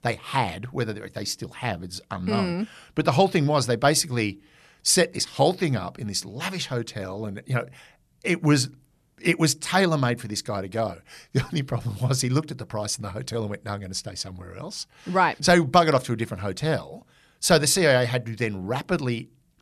they had. Whether they still have, it's unknown. Mm. But the whole thing was they basically set this whole thing up in this lavish hotel, and you know, it was it was tailor made for this guy to go. The only problem was he looked at the price in the hotel and went, "No, I'm going to stay somewhere else." Right. So bug it off to a different hotel. So, the CIA had to then rapidly